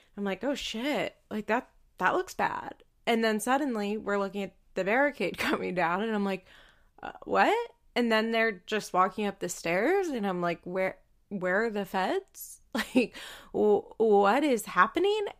I'm like, oh shit! Like that that looks bad. And then suddenly we're looking at the barricade coming down, and I'm like. Uh, what and then they're just walking up the stairs and i'm like where where are the feds like w- what is happening